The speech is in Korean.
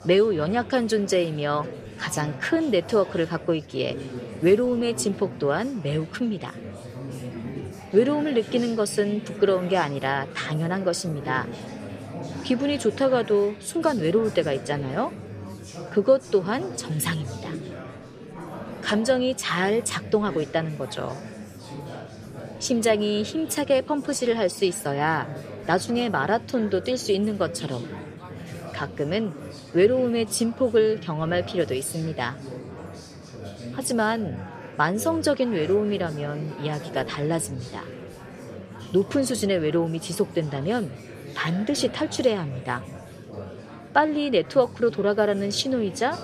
매우 연약한 존재이며 가장 큰 네트워크를 갖고 있기에 외로움의 진폭 또한 매우 큽니다. 외로움을 느끼는 것은 부끄러운 게 아니라 당연한 것입니다. 기분이 좋다 가도 순간 외로울 때가 있잖아요? 그것 또한 정상입니다. 감정이 잘 작동하고 있다는 거죠. 심장이 힘차게 펌프질을 할수 있어야 나중에 마라톤도 뛸수 있는 것처럼 가끔은 외로움의 진폭을 경험할 필요도 있습니다. 하지만, 만성적인 외로움이라면 이야기가 달라집니다. 높은 수준의 외로움이 지속된다면 반드시 탈출해야 합니다. 빨리 네트워크로 돌아가라는 신호이자